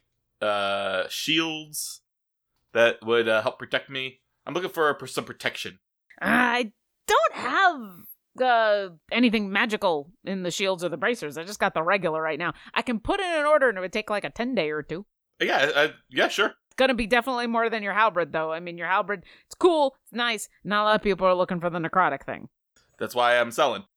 uh shields that would uh, help protect me. I'm looking for some protection. I don't have uh anything magical in the shields or the bracers. I just got the regular right now. I can put in an order, and it would take like a ten day or two. Yeah. Uh, yeah. Sure. Gonna be definitely more than your halberd, though. I mean, your halberd—it's cool, it's nice. Not a lot of people are looking for the necrotic thing. That's why I'm selling.